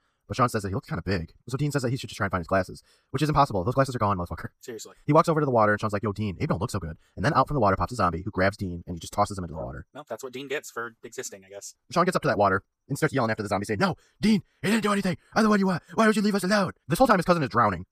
But Sean says that he looks kind of big. So Dean says that he should just try and find his glasses, which is impossible. Those glasses are gone, motherfucker. Seriously. He walks over to the water, and Sean's like, "Yo, Dean, Abe, don't look so good." And then out from the water pops a zombie who grabs Dean and he just tosses him into the water. Well, that's what Dean gets for existing, I guess. Sean gets up to that water and starts yelling after the zombie, saying, "No, Dean, he didn't do anything. i don't the one you want. Why don't you leave us alone?" This whole time, his cousin is drowning.